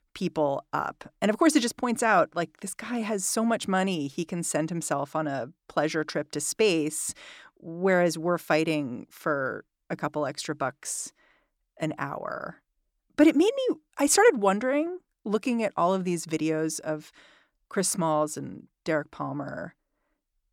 people up. and of course, it just points out, like, this guy has so much money, he can send himself on a pleasure trip to space, whereas we're fighting for a couple extra bucks an hour. But it made me. I started wondering, looking at all of these videos of Chris Smalls and Derek Palmer,